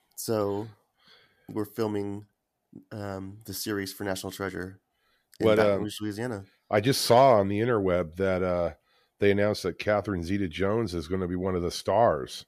so we're filming um The series for National Treasure in but, Baton Rouge, uh, Louisiana. I just saw on the interweb that uh they announced that Catherine Zeta-Jones is going to be one of the stars.